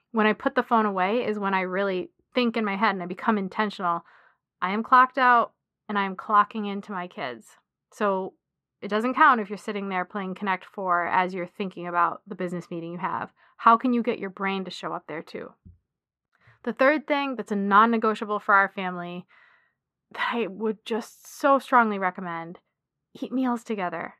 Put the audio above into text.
when I put the phone away is when I really think in my head and I become intentional. I am clocked out and I'm clocking into my kids. So it doesn't count if you're sitting there playing connect four as you're thinking about the business meeting you have how can you get your brain to show up there too the third thing that's a non-negotiable for our family that i would just so strongly recommend eat meals together